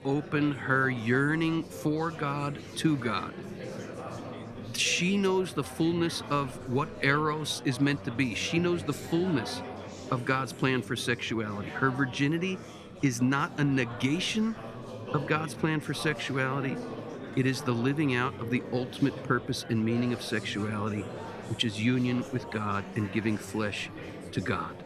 open her yearning for God to God. She knows the fullness of what Eros is meant to be. She knows the fullness of God's plan for sexuality. Her virginity is not a negation of God's plan for sexuality, it is the living out of the ultimate purpose and meaning of sexuality, which is union with God and giving flesh to God.